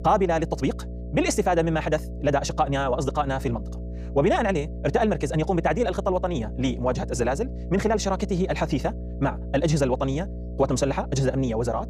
قابلة للتطبيق بالاستفادة مما حدث لدى أشقائنا وأصدقائنا في المنطقة وبناء عليه ارتأى المركز أن يقوم بتعديل الخطة الوطنية لمواجهة الزلازل من خلال شراكته الحثيثة مع الأجهزة الوطنية قوات المسلحة أجهزة أمنية